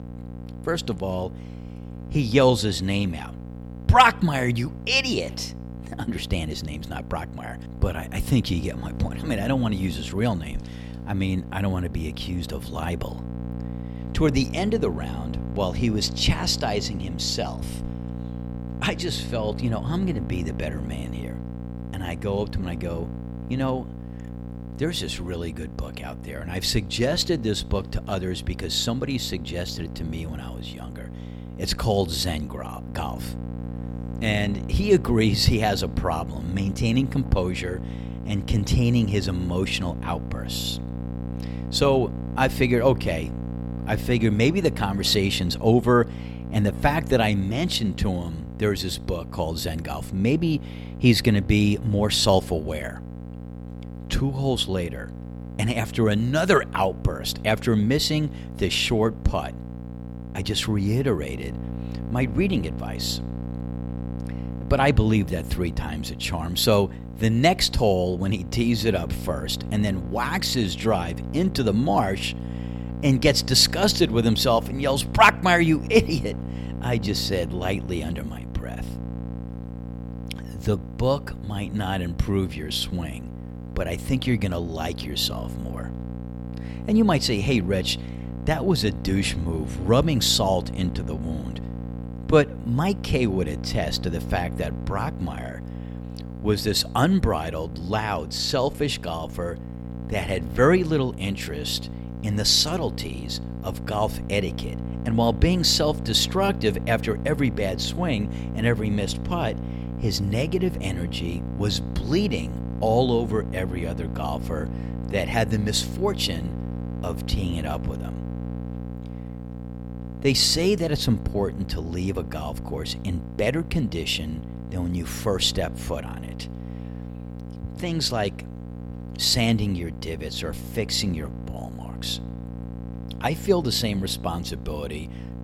First of all, he yells his name out Brockmeyer, you idiot! I understand his name's not Brockmire, but I, I think you get my point. I mean, I don't want to use his real name. I mean, I don't want to be accused of libel. Toward the end of the round, while he was chastising himself, I just felt, you know, I'm going to be the better man here. And I go up to him and I go, you know, there's this really good book out there, and I've suggested this book to others because somebody suggested it to me when I was younger. It's called Zen Golf and he agrees he has a problem maintaining composure and containing his emotional outbursts. So, I figured, okay, I figured maybe the conversations over and the fact that I mentioned to him there's this book called Zen Golf, maybe he's going to be more self-aware. Two holes later, and after another outburst after missing the short putt, I just reiterated my reading advice but i believe that three times a charm so the next hole when he tees it up first and then waxes drive into the marsh and gets disgusted with himself and yells "Brockmire you idiot" i just said lightly under my breath the book might not improve your swing but i think you're going to like yourself more and you might say "hey rich that was a douche move rubbing salt into the wound" But Mike Kay would attest to the fact that Brockmeyer was this unbridled, loud, selfish golfer that had very little interest in the subtleties of golf etiquette. And while being self destructive after every bad swing and every missed putt, his negative energy was bleeding all over every other golfer that had the misfortune of teeing it up with him. They say that it's important to leave a golf course in better condition than when you first step foot on it. Things like sanding your divots or fixing your ball marks. I feel the same responsibility